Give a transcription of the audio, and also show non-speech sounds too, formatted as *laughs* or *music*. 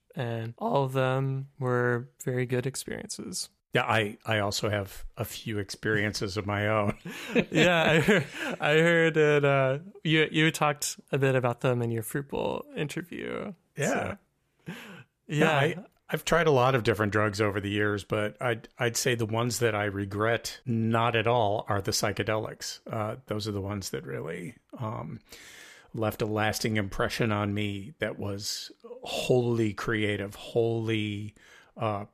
and all of them were very good experiences yeah i, I also have a few experiences *laughs* of my own *laughs* yeah i, I heard that uh, you, you talked a bit about them in your fruit Bowl interview yeah. So, yeah, yeah. I, I've tried a lot of different drugs over the years, but I'd I'd say the ones that I regret not at all are the psychedelics. Uh, those are the ones that really um, left a lasting impression on me. That was wholly creative, wholly uh,